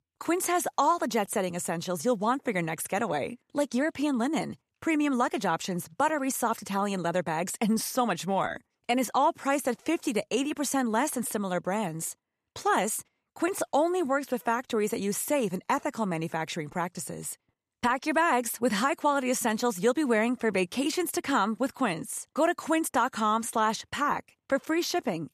Quince has all the jet-setting essentials you'll want for your next getaway, like European linen, premium luggage options, buttery soft Italian leather bags, and so much more. And is all priced at 50 to 80 percent less than similar brands. Plus. Quince only works with factories that use safe and ethical manufacturing practices. Pack your bags with high-quality essentials you'll be wearing for vacations to come with Quince. Go to quince.com/pack for free shipping